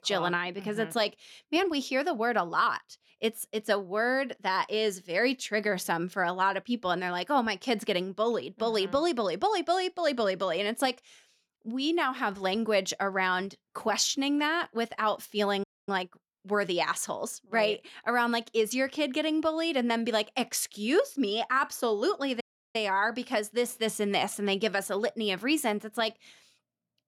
cool. Jill and I because mm-hmm. it's like, man, we hear the word a lot. It's it's a word that is very triggersome for a lot of people. And they're like, oh, my kid's getting bullied, bullied mm-hmm. bully, bully, bully, bully, bully, bully, bully, bully. And it's like, we now have language around questioning that without feeling like we're the assholes, right? right? Around like, is your kid getting bullied? And then be like, excuse me, absolutely they are, because this, this, and this. And they give us a litany of reasons. It's like,